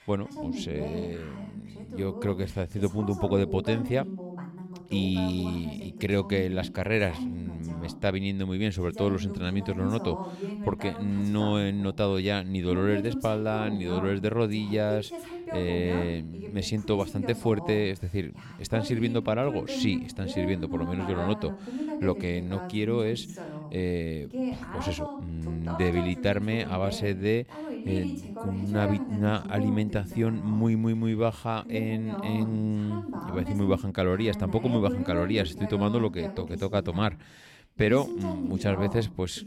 bueno, pues eh, yo creo que hasta cierto punto un poco de potencia y creo que las carreras me está viniendo muy bien sobre todo los entrenamientos lo noto porque no he notado ya ni dolores de espalda ni dolores de rodillas eh, me siento bastante fuerte es decir están sirviendo para algo sí están sirviendo por lo menos yo lo noto lo que no quiero es eh, pues eso debilitarme a base de eh, una, una alimentación muy muy muy baja en, en iba a decir muy baja en calorías tampoco muy baja en calorías estoy tomando lo que, to- que toca tomar pero m- muchas veces pues